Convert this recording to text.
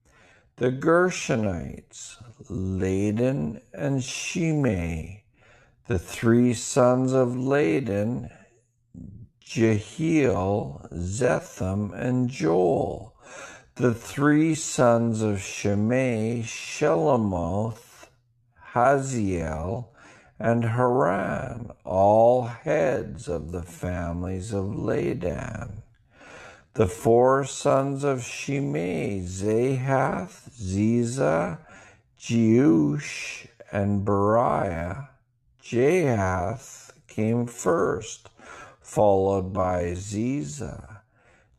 The Gershonites, Ladan and Shimei. The three sons of Ladan, Jehiel, Zetham, and Joel. The three sons of Shimei, Shelemoth, Haziel and Haran, all heads of the families of Ladan. The four sons of Shimei, Zahath, Ziza, Jeush, and Beriah. Jehath came first, followed by Ziza.